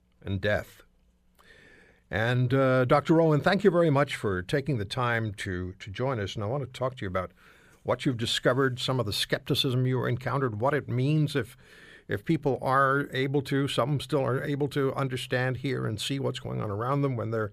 and Death and uh, dr. rowan, thank you very much for taking the time to, to join us. and i want to talk to you about what you've discovered, some of the skepticism you encountered, what it means if, if people are able to, some still are able to understand here and see what's going on around them when they're